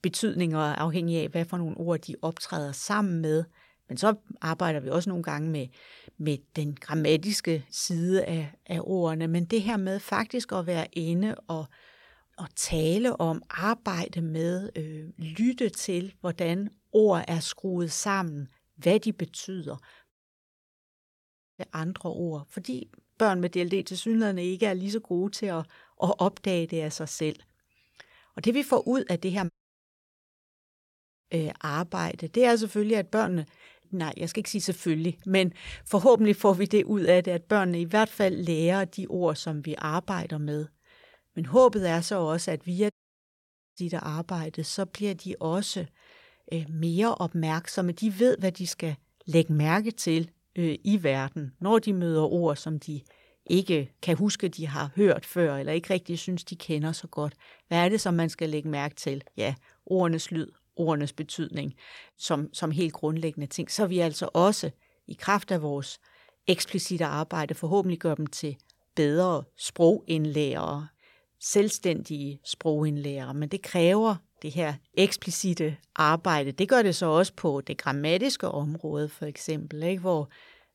betydninger afhængig af, hvad for nogle ord de optræder sammen med. Men så arbejder vi også nogle gange med, med den grammatiske side af, af ordene. Men det her med faktisk at være inde og og tale om, arbejde med, øh, lytte til, hvordan ord er skruet sammen, hvad de betyder, til andre ord. Fordi børn med DLD til synligheden ikke er lige så gode til at og opdage det af sig selv. Og det vi får ud af det her øh, arbejde, det er selvfølgelig at børnene, nej, jeg skal ikke sige selvfølgelig, men forhåbentlig får vi det ud af det at børnene i hvert fald lærer de ord som vi arbejder med. Men håbet er så også at via eksplicite arbejde så bliver de også øh, mere opmærksomme. De ved, hvad de skal lægge mærke til øh, i verden, når de møder ord som de ikke kan huske, de har hørt før, eller ikke rigtig synes, de kender så godt. Hvad er det, som man skal lægge mærke til? Ja, ordenes lyd, ordenes betydning, som, som, helt grundlæggende ting. Så vi altså også i kraft af vores eksplicite arbejde forhåbentlig gør dem til bedre sprogindlærere, selvstændige sprogindlærere, men det kræver det her eksplicite arbejde. Det gør det så også på det grammatiske område, for eksempel, ikke? hvor